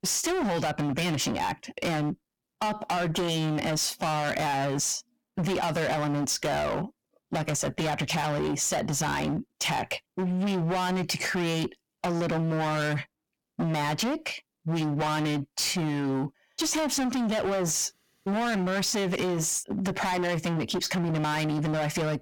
still hold up in the Vanishing Act and up our game as far as the other elements go. Like I said, theatricality, set design, tech. We wanted to create a little more magic. We wanted to just have something that was more immersive, is the primary thing that keeps coming to mind, even though I feel